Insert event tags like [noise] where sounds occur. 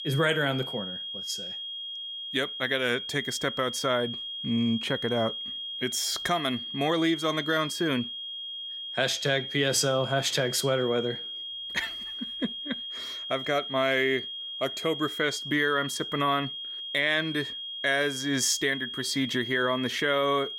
is right around the corner, let's say. Yep, I gotta take a step outside and check it out. It's coming. More leaves on the ground soon. Hashtag PSL, hashtag sweater weather. [laughs] I've got my Oktoberfest beer I'm sipping on. And as is standard procedure here on the show,